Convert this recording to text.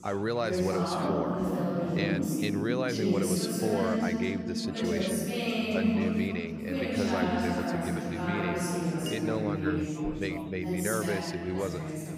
I realized what it was for and in realizing what it was for I gave the situation a new meaning and because I was able to give it new meaning it no longer made, made me nervous it wasn't